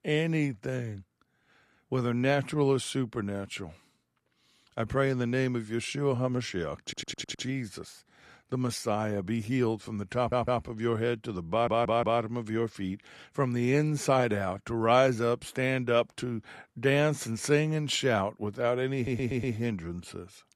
anything, whether natural or supernatural. I pray in the name of Yeshua HaMashiach, Jesus, the Messiah, be healed from the top of your head to the bottom of your feet, from the inside out, to rise up, stand up, to dance and sing and shout without any hindrances.